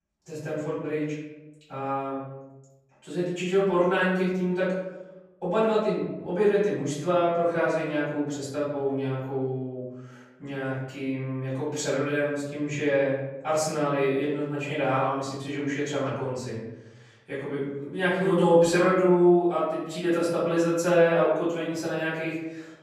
ze Stamford Bridge. A co se týče o porovnání těch týmů, tak oba dva ty, obě dvě ty mužstva procházejí nějakou přestavbou, nějakou, nějakým jako přerodem s tím, že Arsenal jednoznačně dál a myslím si, že už je třeba na konci jakoby nějakýho toho přirodu a teď přijde ta stabilizace a ukotvení se na nějakých